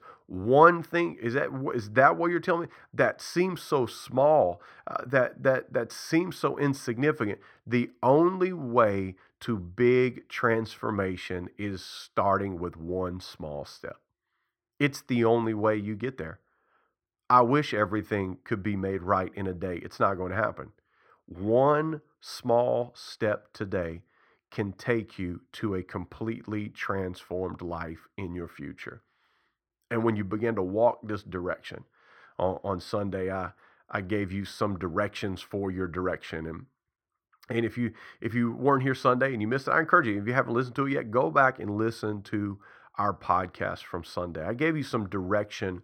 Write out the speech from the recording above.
one thing is that, is that what you're telling me that seems so small uh, that that that seems so insignificant the only way to big transformation is starting with one small step it's the only way you get there I wish everything could be made right in a day. It's not going to happen. One small step today can take you to a completely transformed life in your future. And when you begin to walk this direction on Sunday, I, I gave you some directions for your direction. And, and if you if you weren't here Sunday and you missed it, I encourage you. If you haven't listened to it yet, go back and listen to our podcast from Sunday. I gave you some direction.